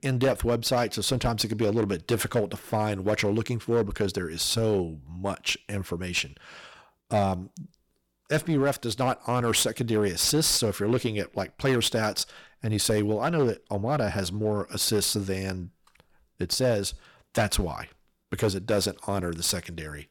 in depth website, so sometimes it can be a little bit difficult to find what you're looking for because there is so much information. Um, FBref does not honor secondary assists, so if you're looking at like player stats and you say, "Well, I know that Almada has more assists than it says," that's why, because it doesn't honor the secondary